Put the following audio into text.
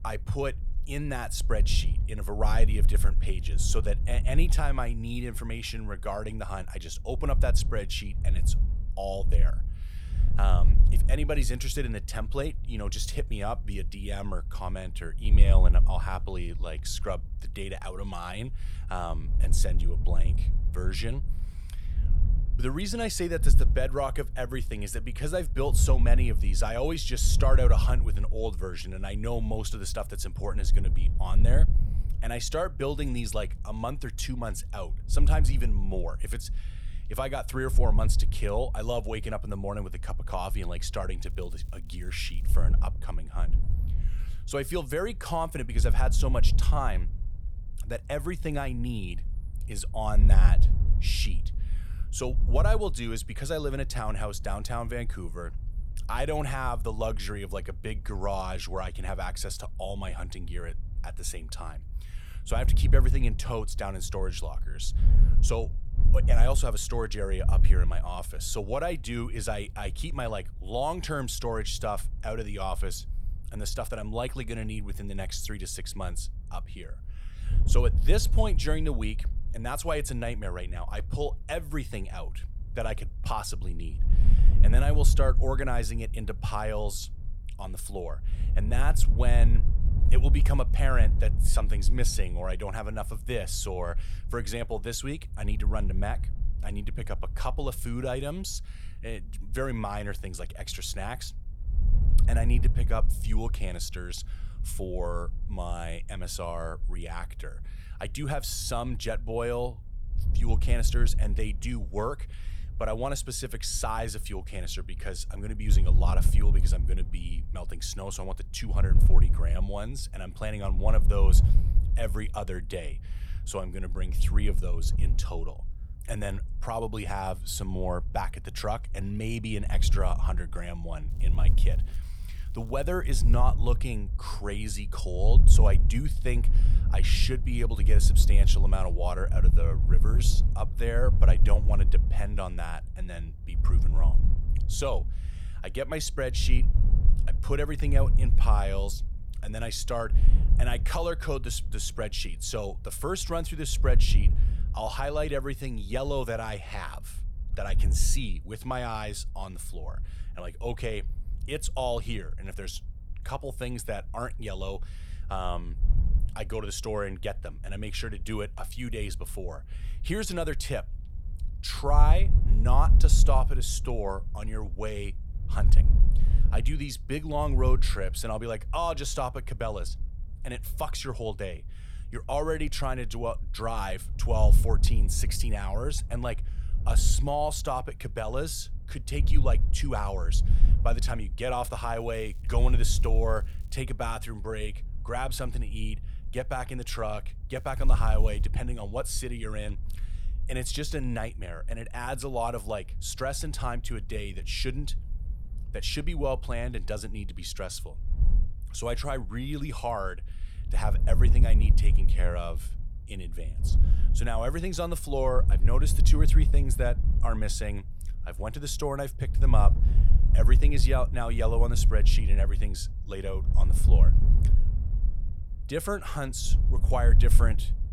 I put in that spreadsheet in a variety of different pages so that a- anytime i need information regarding the hunt i just open up that spreadsheet and it's all there um, if anybody's interested in the template you know just hit me up via dm or comment or email and i'll happily like scrub the data out of mine um, and send you a blank version but the reason I say that that's the bedrock of everything is that because I've built so many of these, I always just start out a hunt with an old version and I know most of the stuff that's important is gonna be on there. And I start building these like a month or two months out, sometimes even more. If it's if I got three or four months to kill, I love waking up in the morning with a cup of coffee and like starting to build a gear sheet for an upcoming hunt. So I feel very confident because I've had so much time that everything I need is on that sheet so what i will do is because i live in a townhouse downtown vancouver i don't have the luxury of like a big garage where i can have access to all my hunting gear at, at the same time so i have to keep everything in totes down in storage lockers so and i also have a storage area up here in my office so what i do is i i keep my like long-term storage stuff out of the office and the stuff that i'm likely going to need within the next three to six months up here so at this point during the week and that's why it's a nightmare right now. I pull everything out that I could possibly need. And then I will start organizing it into piles on the floor. And that's when it will become apparent that something's missing or I don't have enough of this. Or, for example, this week I need to run to Mech. I need to pick up a couple of food items, very minor things like extra snacks. And I need to pick up fuel canisters for my msr reactor i do have some jetboil fuel canisters and they do work but i want a specific size of fuel canister because i'm going to be using a lot of fuel because i'm going to be melting snow so i want the 240 gram ones and i'm planning on one of those every other day so i'm going to bring three of those in total and then probably have some more back at the truck and maybe an extra 100 gram one in my kit the weather is not looking crazy cold. So, I do think I should be able to get a substantial amount of water out of the rivers up there, but I don't want to depend on that and then be proven wrong. So, I get my spreadsheet, I put everything out in piles, and then I start and I color code the, the spreadsheet. So, the first run through the spreadsheet, I'll highlight everything yellow that I have that I can see with my eyes on the floor. And, like, okay. It's all here. And if there's a couple things that aren't yellow, um, I go to the store and get them. And I make sure to do it a few days before. Here's another tip try not to stop at a store on your way hunting. I do these big long road trips, and I'll be like, oh, I'll just stop at Cabela's. And it fucks your whole day. You're already trying to dwell, drive 12, 14, 16 hours. And like, a small stop at Cabela's could take you like two hours by the time you get off the highway, go into the store, take a bathroom break, grab something to eat, get back in the truck, get back on the highway, depending on what city you're in. And it's just a nightmare. And it adds a lot of like stress and time to a day that shouldn't, that should be well planned and doesn't need to be stressful. So I try really hard to have everything I need taken care of. In advance. So now everything's on the floor. I've noticed the two or three things that are missing. I've went to the store and I've picked them up. Everything is ye- now yellow on the spreadsheet and everything's laid out on the floor. Different hunts require different